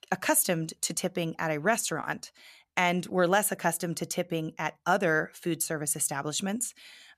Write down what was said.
accustomed to tipping at a restaurant and we're less accustomed to tipping at other food service establishments